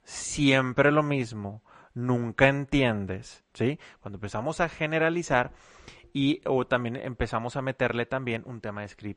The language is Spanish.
siempre lo mismo, nunca entiendes, ¿sí? Cuando empezamos a generalizar, y o también empezamos a meterle también un tema